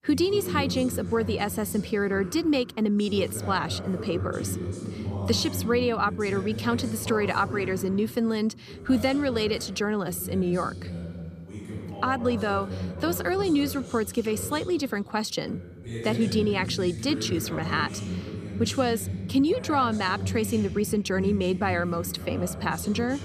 Houdini's hijinks aboard the SS Imperator did make an immediate splash in the papers. The ship's radio operator recounted the story to operators in Newfoundland, who then relayed it to journalists in New York. Oddly, though, those early news reports give a slightly different question that Houdini actually did choose from a hat, which was can you draw a map tracing the recent journey made by our most famous passenger?